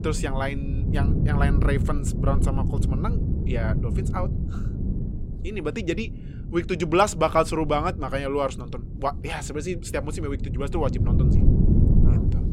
terus yang lain yang yang lain Ravens, Brown sama Colts menang, ya Dolphins out. Ini berarti jadi week 17 bakal seru banget makanya lu harus nonton. Wah, ya sebenernya sih setiap musim ya week 17 tuh wajib nonton sih. Uh-huh. Gitu. Eh